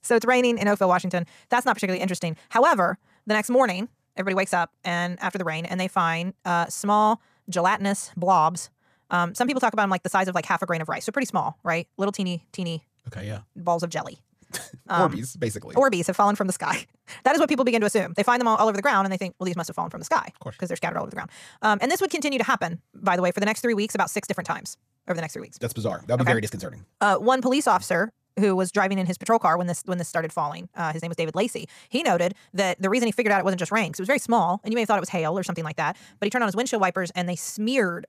so it's raining in Oakville, Washington. That's not particularly interesting. However, the next morning, everybody wakes up and after the rain, and they find uh, small gelatinous blobs. Um, some people talk about them like the size of like half a grain of rice. So pretty small, right? Little teeny, teeny. Okay. Yeah. Balls of jelly. Orbies, um, basically. Orbies have fallen from the sky. that is what people begin to assume. They find them all, all over the ground and they think, well, these must have fallen from the sky. Of course. Because they're scattered all over the ground. Um, and this would continue to happen, by the way, for the next three weeks, about six different times over the next three weeks. That's bizarre. That would be okay? very disconcerting. Uh, one police officer. Who was driving in his patrol car when this when this started falling? Uh, his name was David Lacey, He noted that the reason he figured out it wasn't just rain because it was very small, and you may have thought it was hail or something like that. But he turned on his windshield wipers, and they smeared